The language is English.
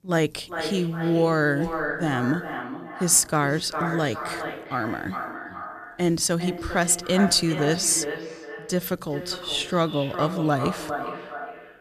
like he wore them, his scars like armor. Mm-hmm. And so he pressed into this difficult struggle of life.